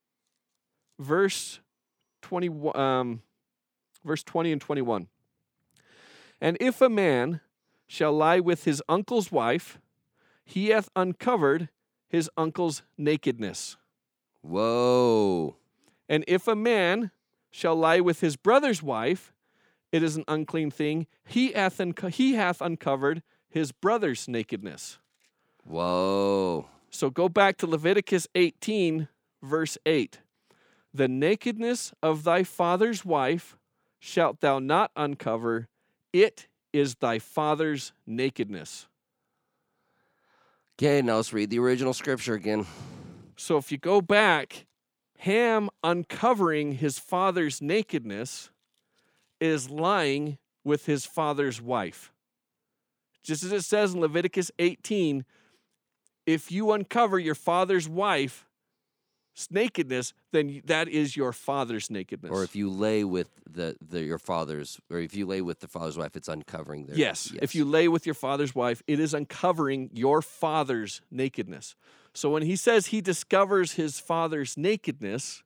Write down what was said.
And if a man shall lie with his uncle's wife, he hath uncovered his uncle's nakedness. Whoa. And if a man shall lie with his brother's wife, it is an unclean thing, he hath, unco- he hath uncovered his brother's nakedness. Whoa. So go back to Leviticus 18, verse 8. The nakedness of thy father's wife shalt thou not uncover. It is thy father's nakedness. Okay, now let's read the original scripture again. So if you go back, Ham uncovering his father's nakedness is lying with his father's wife. Just as it says in Leviticus 18 if you uncover your father's wife, nakedness then that is your father's nakedness or if you lay with the, the your father's or if you lay with the father's wife it's uncovering this yes. yes if you lay with your father's wife it is uncovering your father's nakedness so when he says he discovers his father's nakedness